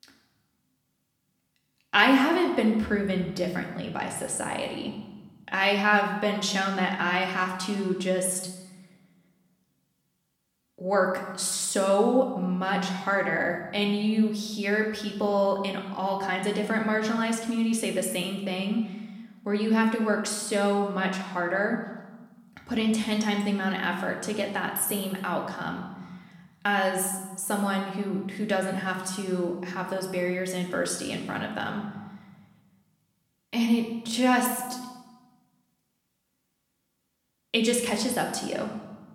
I haven't been proven differently by society. I have been shown that I have to just work so much harder. And you hear people in all kinds of different marginalized communities say the same thing, where you have to work so much harder, put in 10 times the amount of effort to get that same outcome. As someone who who doesn't have to have those barriers and adversity in front of them, and it just it just catches up to you